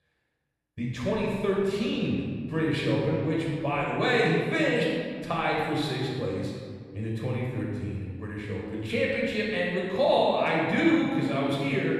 the 2013 British Open, which, by the way, he finished tied for sixth place. In the 2013 British Open Championship. And recall, I do, because I was here